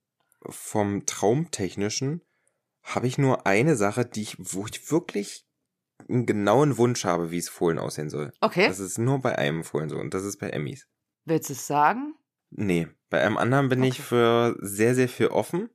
vom Traumtechnischen habe ich nur eine Sache, die ich, wo ich wirklich einen genauen Wunsch habe, wie es Fohlen aussehen soll. Okay. Das ist nur bei einem Fohlen so und das ist bei Emmys. Willst du es sagen? Nee, bei einem anderen bin okay. ich für sehr, sehr viel offen.